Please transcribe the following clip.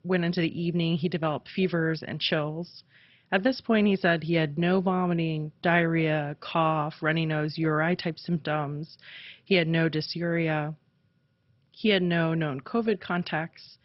went into the evening, he developed fevers and chills. At this point, he said he had no vomiting, diarrhea, cough, runny nose, URI type symptoms. He had no dysuria. He had no known COVID contacts.